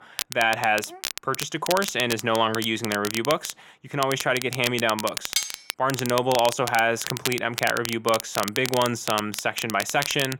that has purchased a course and is no longer using their review books, you can always try to get hand me down books. Barnes and Noble also has complete MCAT review books, some big ones, some section by section